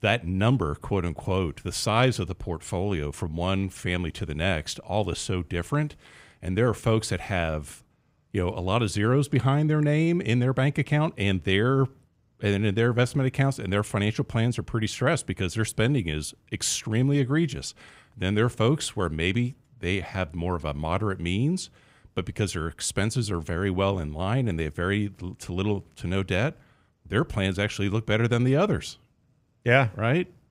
that number, quote unquote, the size of the portfolio from one family to the next, all is so different. And there are folks that have you know a lot of zeros behind their name in their bank account and their and in their investment accounts and their financial plans are pretty stressed because their spending is extremely egregious then there are folks where maybe they have more of a moderate means but because their expenses are very well in line and they have very to little to no debt their plans actually look better than the others yeah right